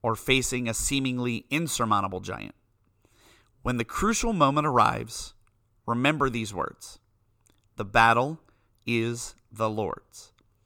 or facing a seemingly insurmountable giant. When the crucial moment arrives, remember these words The battle is the Lord's.